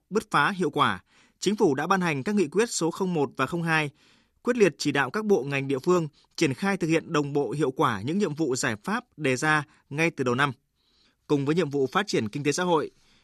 bứt phá hiệu quả. Chính phủ đã ban hành các nghị quyết số 01 và 02, quyết liệt chỉ đạo các bộ ngành địa phương triển khai thực hiện đồng bộ hiệu quả những nhiệm vụ giải pháp đề ra ngay từ đầu năm. Cùng với nhiệm vụ phát triển kinh tế xã hội,